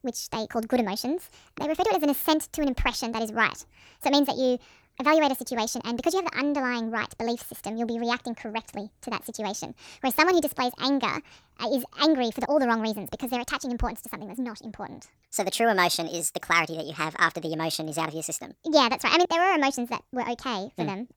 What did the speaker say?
which they called good emotions, they refer to it as an ascent to an impression that is right. So it means that you evaluate a situation and because you have the underlying right belief system, you'll be reacting correctly. To that situation, whereas someone who displays anger is angry for the, all the wrong reasons because they're attaching importance to something that's not important. So the true emotion is the clarity that you have after the emotion is out of your system. Yeah, that's right. I mean, there were emotions that were okay for mm. them.